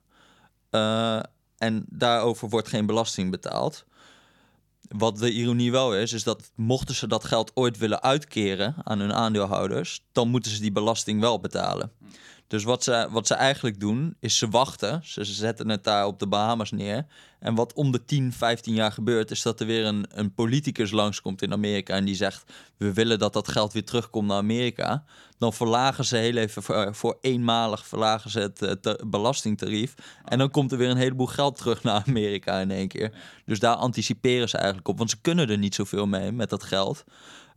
Uh, en daarover wordt geen belasting betaald. Wat de ironie wel is, is dat mochten ze dat geld ooit willen uitkeren aan hun aandeelhouders, dan moeten ze die belasting wel betalen. Dus wat ze, wat ze eigenlijk doen is ze wachten. Ze zetten het daar op de Bahama's neer. En wat om de 10, 15 jaar gebeurt, is dat er weer een, een politicus langskomt in Amerika en die zegt, we willen dat dat geld weer terugkomt naar Amerika. Dan verlagen ze heel even, voor eenmalig verlagen ze het belastingtarief. En dan komt er weer een heleboel geld terug naar Amerika in één keer. Dus daar anticiperen ze eigenlijk op. Want ze kunnen er niet zoveel mee met dat geld.